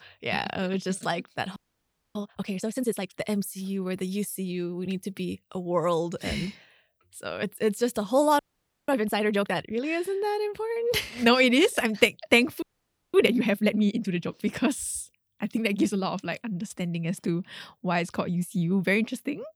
yeah, it was just like that whole okay, so since it's like the MCU or the UCU, we need to be a world. And so it's it's just a whole lot of insider joke that really isn't that important. No, it is. I'm th- thankful that you have led me into the joke because i think that gives a lot of like understanding as to why it's called ucu very interesting